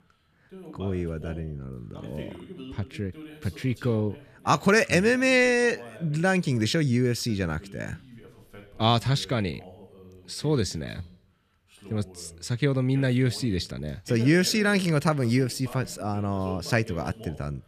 位5位は誰になるんだろうパトリックパコあこれ、うん、MMA ランキングでしょ UFC じゃなくてああ確かにそうですね。でも先ほどみんな UFC でしたね。そう、UFC ランキングは多分 UFC ファー、あのー、サイトが合ってる